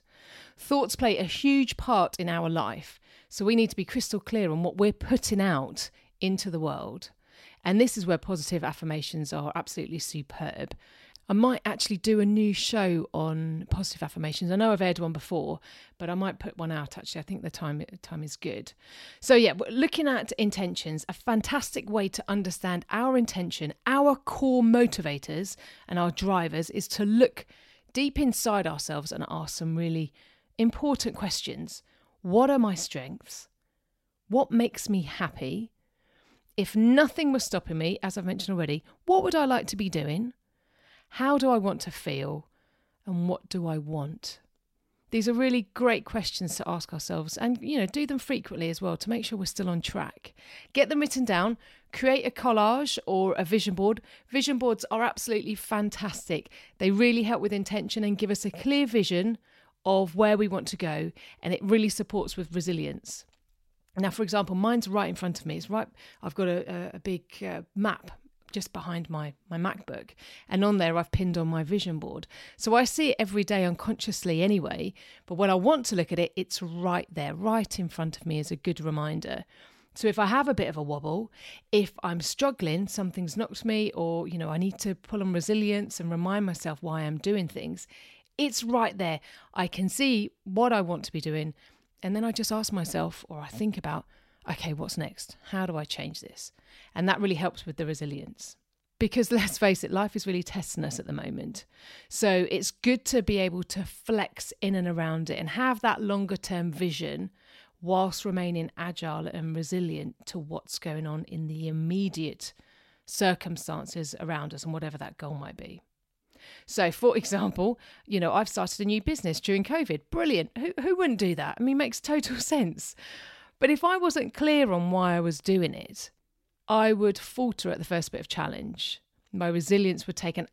Thoughts play a huge part in our life. So we need to be crystal clear on what we're putting out into the world. And this is where positive affirmations are absolutely superb. I might actually do a new show on positive affirmations. I know I've aired one before, but I might put one out actually. I think the time, time is good. So, yeah, looking at intentions, a fantastic way to understand our intention, our core motivators, and our drivers is to look deep inside ourselves and ask some really important questions. What are my strengths? What makes me happy? If nothing was stopping me, as I've mentioned already, what would I like to be doing? how do i want to feel and what do i want these are really great questions to ask ourselves and you know do them frequently as well to make sure we're still on track get them written down create a collage or a vision board vision boards are absolutely fantastic they really help with intention and give us a clear vision of where we want to go and it really supports with resilience now for example mine's right in front of me It's right i've got a, a big uh, map just behind my, my macbook and on there i've pinned on my vision board so i see it every day unconsciously anyway but when i want to look at it it's right there right in front of me as a good reminder so if i have a bit of a wobble if i'm struggling something's knocked me or you know i need to pull on resilience and remind myself why i'm doing things it's right there i can see what i want to be doing and then i just ask myself or i think about okay what's next how do i change this and that really helps with the resilience because let's face it life is really testing us at the moment so it's good to be able to flex in and around it and have that longer term vision whilst remaining agile and resilient to what's going on in the immediate circumstances around us and whatever that goal might be so for example you know i've started a new business during covid brilliant who, who wouldn't do that i mean it makes total sense but if I wasn't clear on why I was doing it, I would falter at the first bit of challenge. My resilience would take an